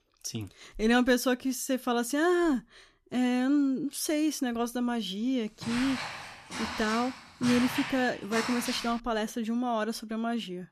Sim. Ele é uma pessoa que você fala assim: ah, é, não sei esse negócio da magia aqui e tal. E ele fica. vai começar a te dar uma palestra de uma hora sobre a magia.